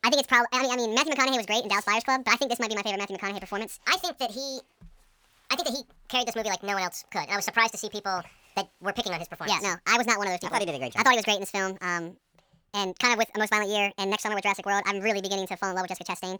I think it's probably I mean I mean Matthew McConaughey was great in Dallas Fires Club, but I think this might be my favorite Matthew McConaughey performance. I think that he I think that he carried this movie like no one else could. And I was surprised to see people that were picking on his performance. Yeah, no. I was not one of those people. I thought he did a great job. I thought he was great in this film. Um, and kind of with a most violent year, and next summer with Jurassic World, I'm really beginning to fall in love with Jessica Chastain.